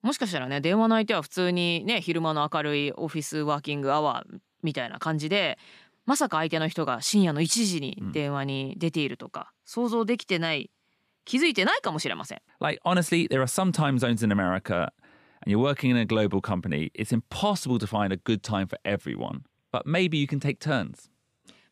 話の相手は普通にね、昼間の明るいオフィスワーキングアワーみたいな感じで、まさか相手の人が深夜の1時に電話に出ているとか、想像できてない、気づいてないかもしれません。Like honestly, there are some time zones in America and you're working in a global company, it's impossible to find a good time for everyone, but maybe you can take turns.